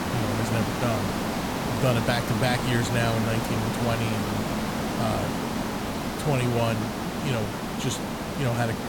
you know has never done we've done it back to back years now in 19 and 20 and then uh, 21 you know just you know had a